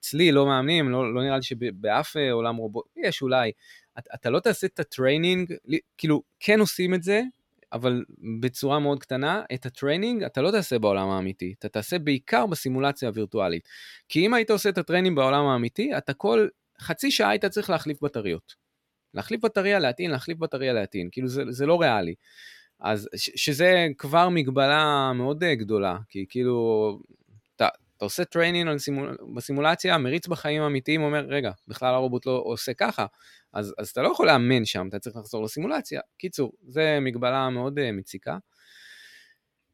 לא מאמנים, לא, לא נראה לי שבאף עולם רובוט, יש אולי, אתה לא תעשה את הטריינינג, כאילו כן עושים את זה, אבל בצורה מאוד קטנה, את הטריינינג אתה לא תעשה בעולם האמיתי, אתה תעשה בעיקר בסימולציה הווירטואלית. כי אם היית עושה את הטריינינג בעולם האמיתי, אתה כל חצי שעה היית צריך להחליף בטריות. להחליף בטריה, להטעין, להחליף בטריה, להטעין. כאילו, זה, זה לא ריאלי. אז ש, שזה כבר מגבלה מאוד גדולה, כי כאילו... אתה עושה טריינינג gonna... בסימולציה, מריץ בחיים אמיתיים, אומר, רגע, בכלל הרובוט לא עושה ככה, אז, אז אתה לא יכול לאמן שם, אתה צריך לחזור לסימולציה. קיצור, זה מגבלה מאוד uh, מציקה.